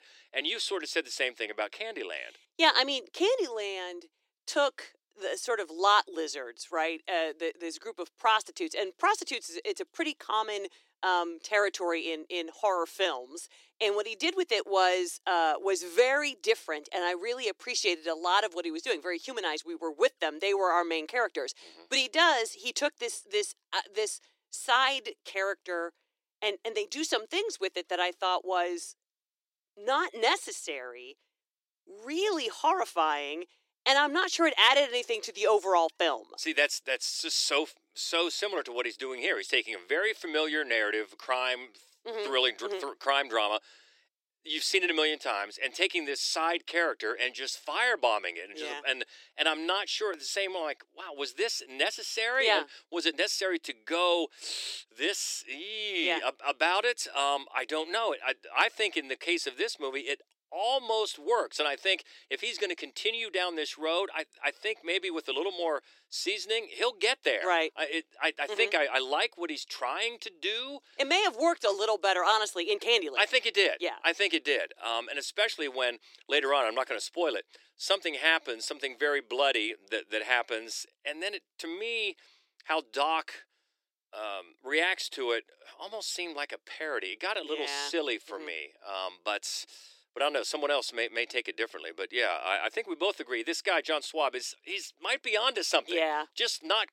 And you sort of said the same thing about Candyland. Yeah. I mean, Candyland took the sort of lot lizards right uh, the, this group of prostitutes and prostitutes it's a pretty common um, territory in, in horror films and what he did with it was uh, was very different and i really appreciated a lot of what he was doing very humanized we were with them they were our main characters mm-hmm. but he does he took this this uh, this side character and and they do some things with it that i thought was not necessary really horrifying and i'm not sure it added anything to the overall film see that's that's just so so similar to what he's doing here he's taking a very familiar narrative crime mm-hmm. thrilling mm-hmm. Thr- crime drama you've seen it a million times and taking this side character and just firebombing it and yeah. just, and, and i'm not sure the same like wow was this necessary yeah. and was it necessary to go this ee, yeah. ab- about it Um, i don't know I, I think in the case of this movie it Almost works. And I think if he's going to continue down this road, I I think maybe with a little more seasoning, he'll get there. Right. I, it, I, I mm-hmm. think I, I like what he's trying to do. It may have worked a little better, honestly, in Candyland. I think it did. Yeah. I think it did. Um, and especially when later on, I'm not going to spoil it, something happens, something very bloody that, that happens. And then it, to me, how Doc um, reacts to it almost seemed like a parody. It got a little yeah. silly for mm-hmm. me. Um, but. But I don't know, someone else may, may take it differently. But yeah, I, I think we both agree this guy, John Swab, is he's might be onto something. Yeah. Just not